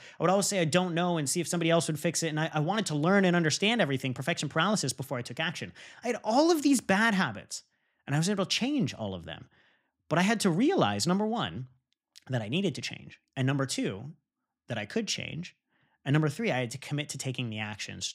I would always say I don't know and see if somebody else would fix it, and I-, I wanted to learn and understand everything. Perfection paralysis before I took action. I had all of these bad habits, and I was able to change all of them. But I had to realize number one that I needed to change, and number two that I could change. And number three, I had to commit to taking the actions